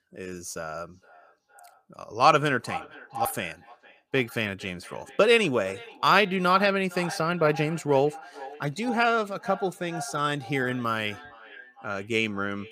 is uh, a lot of entertainment. Love fan big fan of james rolfe but anyway i do not have anything signed by james rolfe i do have a couple things signed here in my uh, game room